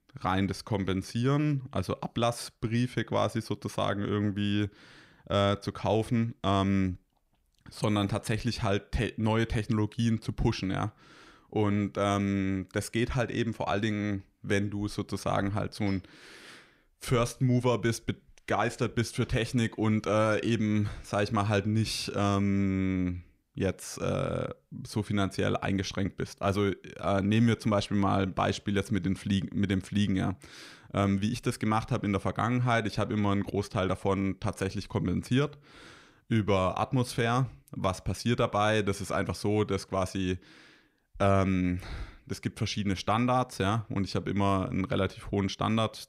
rein das kompensieren, also Ablassbriefe quasi sozusagen irgendwie äh, zu kaufen, ähm, sondern tatsächlich halt neue Technologien zu pushen, ja. Und ähm, das geht halt eben vor allen Dingen, wenn du sozusagen halt so ein First Mover bist, begeistert bist für Technik und äh, eben, sag ich mal, halt nicht jetzt äh, so finanziell eingeschränkt bist. Also äh, nehmen wir zum Beispiel mal ein Beispiel jetzt mit, den Flie- mit dem Fliegen. Ja. Ähm, wie ich das gemacht habe in der Vergangenheit, ich habe immer einen Großteil davon tatsächlich kompensiert über Atmosphäre, was passiert dabei. Das ist einfach so, dass quasi, es ähm, das gibt verschiedene Standards ja, und ich habe immer einen relativ hohen Standard